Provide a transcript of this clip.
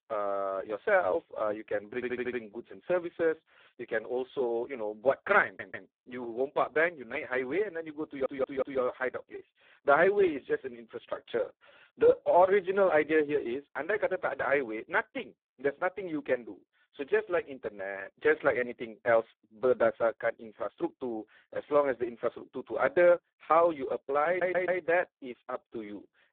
uh yourself, uh you can bring goods and services. You can also, you know, buat crime. You rompak bank, you naik highway and then you go to your hideout place. The highway hmm. is just an infrastructure. The original idea here is, andai kata tak ada highway, nothing. There's nothing you can do. So just like internet, just like anything else berdasarkan infrastruktur, as long as the infrastruktur itu ada, how you apply that is up to you.